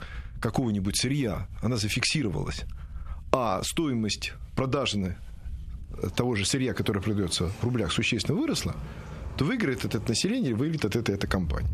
какого-нибудь сырья, она зафиксировалась, а стоимость продажи того же сырья, которое продается в рублях, существенно выросла, выиграет этот население или выиграет от это, этой это